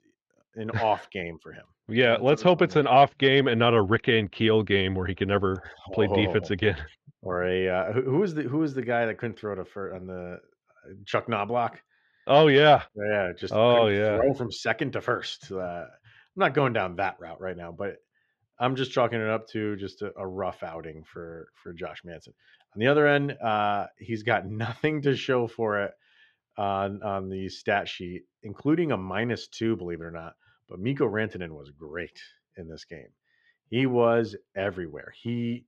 An off game for him. Yeah, That's let's hope game. it's an off game and not a Rick and Keel game where he can never play oh, defense again. Or a uh, who, who is the who is the guy that couldn't throw it fir- on the uh, Chuck Knoblock? Oh yeah, yeah. Just oh yeah, throw from second to first. Uh, I'm not going down that route right now, but I'm just chalking it up to just a, a rough outing for for Josh Manson. On the other end, uh he's got nothing to show for it. On, on the stat sheet, including a minus two, believe it or not. But Miko Rantanen was great in this game. He was everywhere. He,